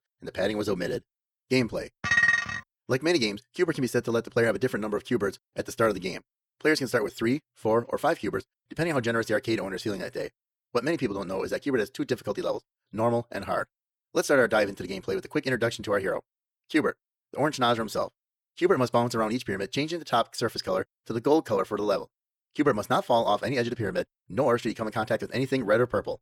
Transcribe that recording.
and the padding was omitted. Gameplay Like many games, Qbert can be said to let the player have a different number of Qbert at the start of the game. Players can start with 3, 4, or 5 Qbert, depending on how generous the arcade owner is feeling that day. What many people don't know is that Cubert has two difficulty levels, normal and hard. Let's start our dive into the gameplay with a quick introduction to our hero. Qbert, the orange Nazra himself. Qbert must bounce around each pyramid, changing the top surface color to the gold color for the level. Cubert must not fall off any edge of the pyramid, nor should he come in contact with anything red or purple.